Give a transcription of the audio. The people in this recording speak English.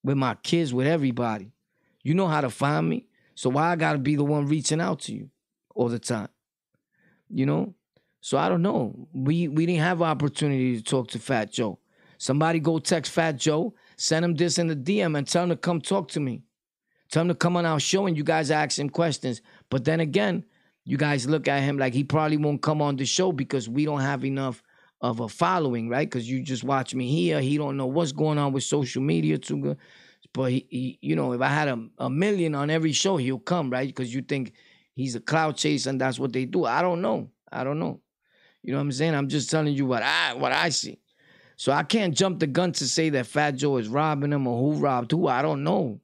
With my kids. With everybody. You know how to find me. So why I gotta be the one reaching out to you all the time? you know so i don't know we we didn't have opportunity to talk to fat joe somebody go text fat joe send him this in the dm and tell him to come talk to me tell him to come on our show and you guys ask him questions but then again you guys look at him like he probably won't come on the show because we don't have enough of a following right because you just watch me here he don't know what's going on with social media too good but he, he, you know if i had a, a million on every show he'll come right because you think He's a cloud chaser and that's what they do. I don't know. I don't know. You know what I'm saying? I'm just telling you what I what I see. So I can't jump the gun to say that Fat Joe is robbing him or who robbed who. I don't know.